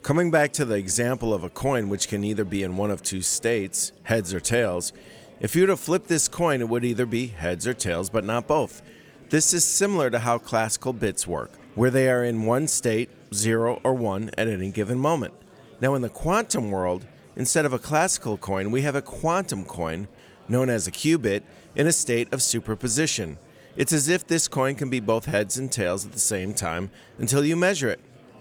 Coming back to the example of a coin which can either be in one of two states, heads or tails, if you were to flip this coin, it would either be heads or tails, but not both. This is similar to how classical bits work, where they are in one state, zero or one, at any given moment. Now, in the quantum world, instead of a classical coin, we have a quantum coin, known as a qubit, in a state of superposition. It's as if this coin can be both heads and tails at the same time until you measure it.